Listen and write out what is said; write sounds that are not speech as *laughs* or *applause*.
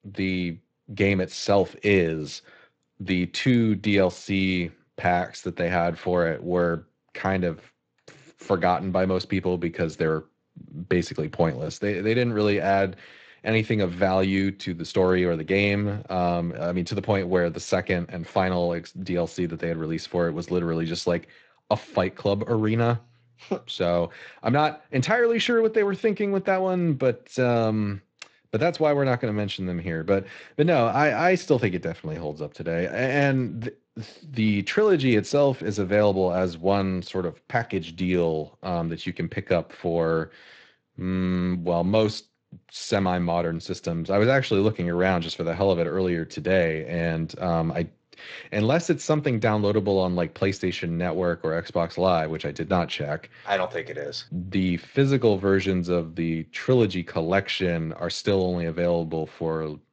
the game itself is, the two DLC packs that they had for it were kind of f- forgotten by most people because they're basically pointless. They they didn't really add anything of value to the story or the game. Um, I mean to the point where the second and final ex- DLC that they had released for it was literally just like a fight club arena. *laughs* so, I'm not entirely sure what they were thinking with that one, but um but that's why we're not going to mention them here. But but no, I I still think it definitely holds up today. And th- the trilogy itself is available as one sort of package deal um, that you can pick up for, mm, well, most semi-modern systems. I was actually looking around just for the hell of it earlier today, and um, I, unless it's something downloadable on like PlayStation Network or Xbox Live, which I did not check, I don't think it is. The physical versions of the trilogy collection are still only available for